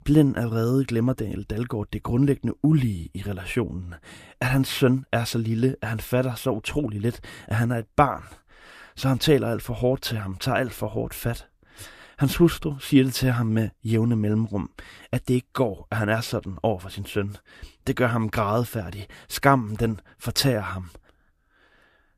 blind af glemmer Daniel Dalgaard det grundlæggende ulige i relationen. At hans søn er så lille, at han fatter så utrolig lidt, at han er et barn. Så han taler alt for hårdt til ham, tager alt for hårdt fat. Hans hustru siger det til ham med jævne mellemrum, at det ikke går, at han er sådan over for sin søn. Det gør ham gradfærdig. Skammen den fortærer ham.